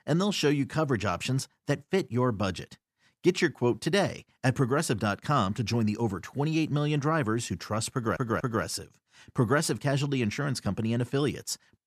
and they'll show you coverage options that fit your budget. Get your quote today at progressive.com to join the over 28 million drivers who trust Progressive. Progressive Casualty Insurance Company and Affiliates.